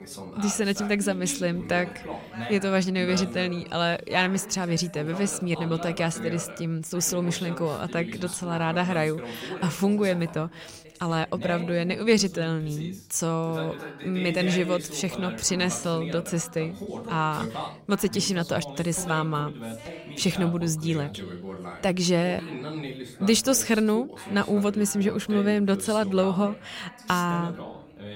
když se nad tím tak zamyslím, tak je to vážně neuvěřitelný, ale já nevím, že třeba věříte ve vesmír, nebo tak já si tady s tím, s myšlenkou a tak docela ráda hraju a funguje mi to, ale opravdu je neuvěřitelný, co mi ten život všechno přinesl do cesty a moc se těším na to, až tady s váma všechno budu sdílet. Takže když to schrnu, na úvod myslím, že už mluvím docela dlouho a